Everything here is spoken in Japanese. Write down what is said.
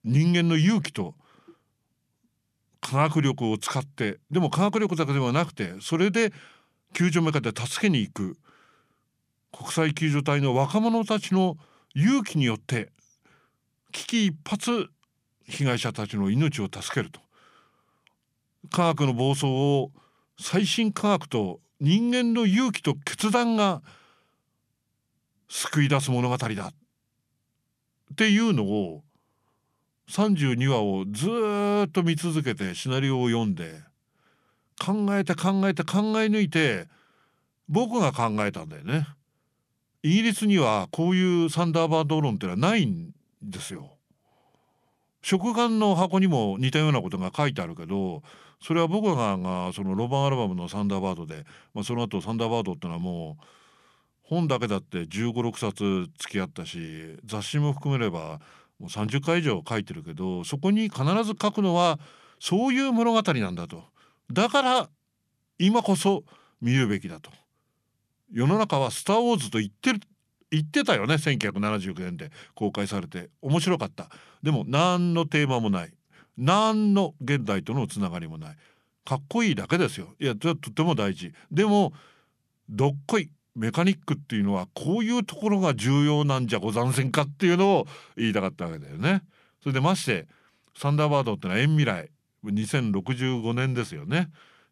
人間の勇気と科学力を使ってでも科学力だけではなくてそれで救助メーカで助けに行く国際救助隊の若者たちの勇気によって危機一髪被害者たちの命を助けると。科学の暴走を最新科学と人間の勇気と決断が。救い出す物語だ。っていうのを。三十二話をずーっと見続けて、シナリオを読んで。考えて考えて考え抜いて。僕が考えたんだよね。イギリスにはこういうサンダーバード論っていうのはないんですよ。食玩の箱にも似たようなことが書いてあるけど。それは僕らがそのロバンアルバムの「サンダーバードで」で、まあ、その後サンダーバード」っていうのはもう本だけだって1 5六6冊付き合ったし雑誌も含めればもう30回以上書いてるけどそこに必ず書くのはそういう物語なんだとだから今こそ見るべきだと世の中は「スター・ウォーズと言って」と言ってたよね1979年で公開されて面白かったでも何のテーマもない何のの現代とのつなながりもないいいかっこいいだけですよいやとても大事でもどっこいメカニックっていうのはこういうところが重要なんじゃござんせんかっていうのを言いたかったわけだよね。それでまして「サンダーバード」っていうのは「遠未来」2065年ですよね